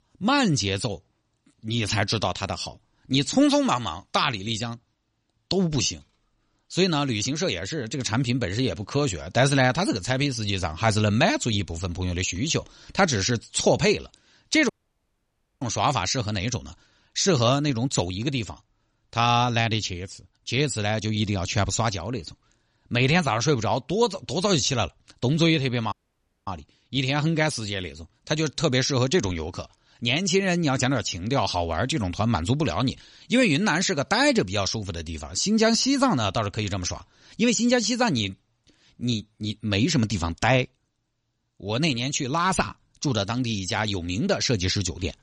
，慢节奏，你才知道他的好。你匆匆忙忙，大理丽江都不行。所以呢，旅行社也是这个产品本身也不科学，但是呢，他这个产品实际上还是能满足一部分朋友的需求，他只是错配了。这种耍法适合哪一种呢？适合那种走一个地方，他来得去一次，去一次呢就一定要全部耍脚那种。每天早上睡不着，多早多早就起来了，动作也特别麻利，一天很赶时间那种。他就特别适合这种游客。年轻人，你要讲点情调、好玩，这种团满足不了你。因为云南是个待着比较舒服的地方，新疆、西藏呢倒是可以这么耍。因为新疆、西藏你，你你,你没什么地方待。我那年去拉萨，住的当地一家有名的设计师酒店